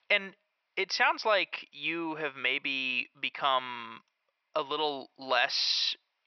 And it sounds like you have maybe become a little less